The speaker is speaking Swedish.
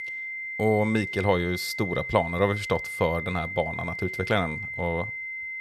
Och Mikael har ju stora planer har vi förstått för den här banan att utveckla den. Och